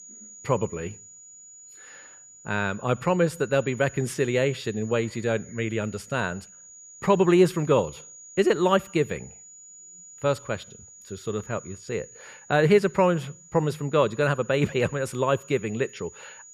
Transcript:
Probably. Um, I promise that there'll be reconciliation in ways you don't really understand. Probably is from God. Is it life giving? First question to sort of help you see it uh, here's a promise, promise from god you're going to have a baby i mean it's life-giving literal